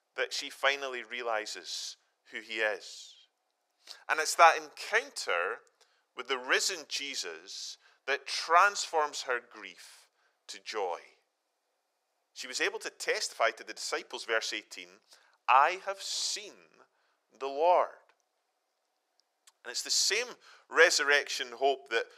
that she finally realizes who he is. And it's that encounter with the risen Jesus that transforms her grief. To joy. She was able to testify to the disciples, verse 18, I have seen the Lord. And it's the same resurrection hope that,